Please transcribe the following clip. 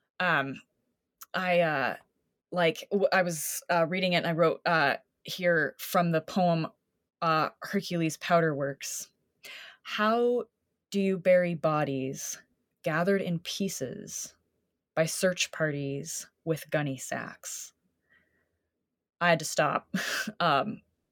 I uh, like w- I was uh, reading it and I wrote uh, here from the poem uh, Hercules Powderworks: How do you bury bodies gathered in pieces by search parties with gunny sacks? i had to stop um,